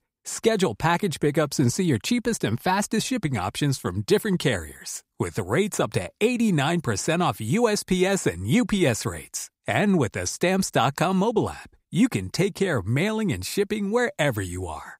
Schedule package pickups and see your cheapest and fastest shipping options from different carriers, with rates up to 89% off USPS and UPS rates. And with the Stamps.com mobile app, you can take care of mailing and shipping wherever you are.